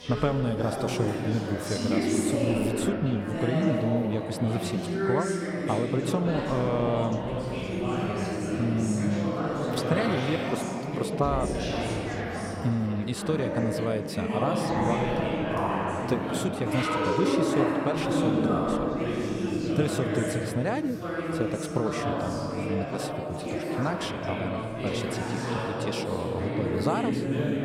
напевно якраз то, що не був якраз був відсутній в Україні, тому якось не за всім слідкував. Але при цьому в е- м- снарядів є просто, проста. Історія, яка називається раз, два, три. Ти, по суті, як, знаєш, типу, вищий сорт, перший сорт, другий сорт. Три сорти цих снарядів, це я так спрощую, і вони класифікуються трошки інакше. Але ну, типу, перше, це ті, хто, ті, що готові зараз,